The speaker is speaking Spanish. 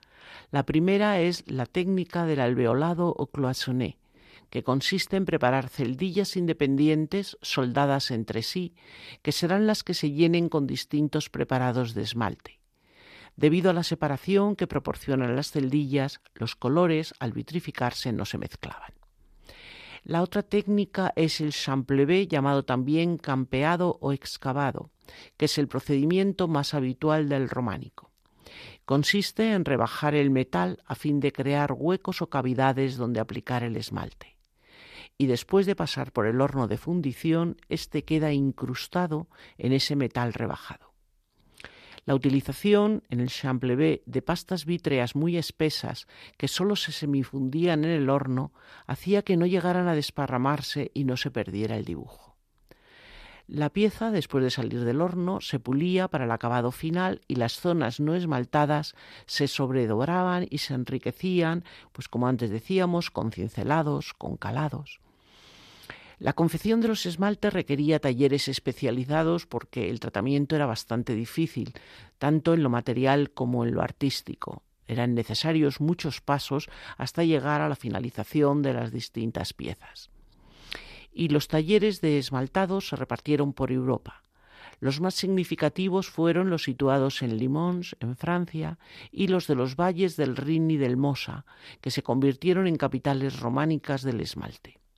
La primera es la técnica del alveolado o cloisonné, que consiste en preparar celdillas independientes soldadas entre sí, que serán las que se llenen con distintos preparados de esmalte. Debido a la separación que proporcionan las celdillas, los colores al vitrificarse no se mezclaban. La otra técnica es el champlevé, llamado también campeado o excavado que es el procedimiento más habitual del románico. Consiste en rebajar el metal a fin de crear huecos o cavidades donde aplicar el esmalte. Y después de pasar por el horno de fundición, éste queda incrustado en ese metal rebajado. La utilización en el champlevé de pastas vítreas muy espesas que sólo se semifundían en el horno hacía que no llegaran a desparramarse y no se perdiera el dibujo. La pieza, después de salir del horno, se pulía para el acabado final y las zonas no esmaltadas se sobredobraban y se enriquecían, pues como antes decíamos, con cincelados, con calados. La confección de los esmaltes requería talleres especializados porque el tratamiento era bastante difícil, tanto en lo material como en lo artístico. Eran necesarios muchos pasos hasta llegar a la finalización de las distintas piezas. Y los talleres de esmaltado se repartieron por Europa. Los más significativos fueron los situados en Limons, en Francia, y los de los valles del Rin y del Mosa, que se convirtieron en capitales románicas del esmalte.